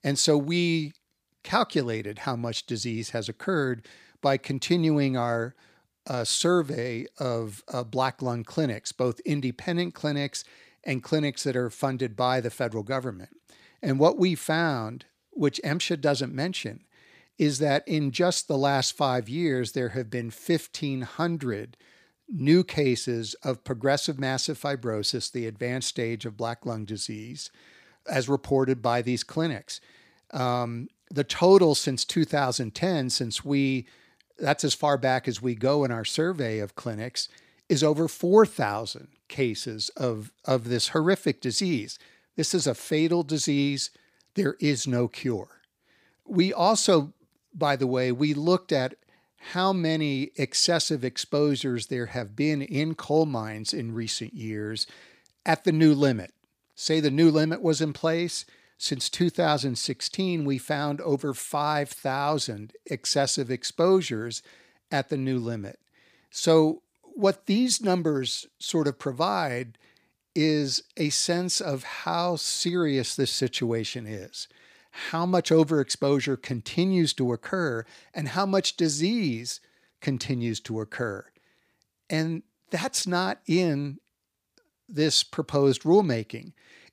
And so we calculated how much disease has occurred by continuing our uh, survey of uh, black lung clinics, both independent clinics and clinics that are funded by the federal government. And what we found, which Emsha doesn't mention, is that in just the last five years, there have been 1,500. New cases of progressive massive fibrosis, the advanced stage of black lung disease, as reported by these clinics. Um, the total since 2010, since we that's as far back as we go in our survey of clinics, is over 4,000 cases of, of this horrific disease. This is a fatal disease, there is no cure. We also, by the way, we looked at how many excessive exposures there have been in coal mines in recent years at the new limit? Say the new limit was in place. Since 2016, we found over 5,000 excessive exposures at the new limit. So, what these numbers sort of provide is a sense of how serious this situation is how much overexposure continues to occur and how much disease continues to occur and that's not in this proposed rulemaking